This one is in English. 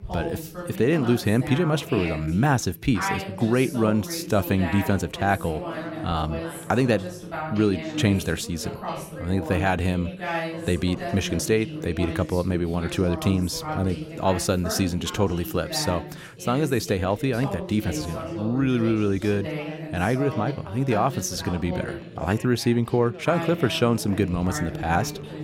But if if they didn't lose him, PJ Mustafar was a massive piece. It's great run-stuffing defensive tackle. Um, I think that really changed their season. I think if they had him they beat michigan state they beat a couple of maybe one or two other teams i think all of a sudden the season just totally flips so as long as they stay healthy i think that defense is going to be really really really good and i agree with michael i think the offense is going to be better i like the receiving core sean clifford's shown some good moments in the past